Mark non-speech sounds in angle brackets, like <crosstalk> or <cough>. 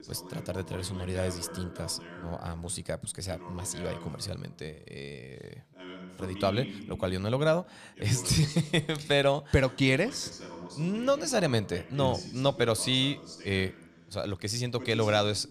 pues tratar de traer sonoridades distintas no a música pues, que sea masiva y comercialmente eh, redituable lo cual yo no he logrado este, <laughs> pero, pero quieres no necesariamente no uh-huh. no pero sí eh, o sea, lo que sí siento que he logrado es